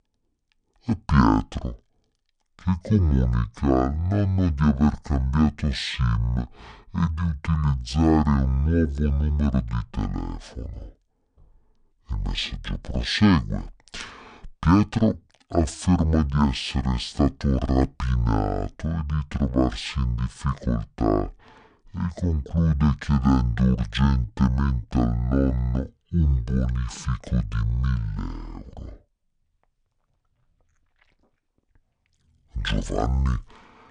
È Pietro, che comunica al nonno di aver cambiato sim e di utilizzare un nuovo numero di telefono. Il messaggio prosegue. Pietro afferma di essere stato rapinato e di trovarsi in difficoltà, e conclude chiedendo urgentemente al nonno un bonifico di mille euro. Giovanni,